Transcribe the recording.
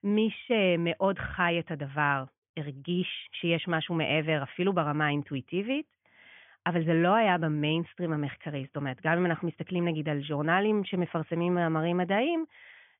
מי שמאוד חי את הדבר, הרגיש שיש משהו מעבר, אפילו ברמה האינטואיטיבית. אבל זה לא היה במיינסטרים המחקרי, זאת אומרת, גם אם אנחנו מסתכלים נגיד על ג'ורנלים שמפרסמים מאמרים מדעיים,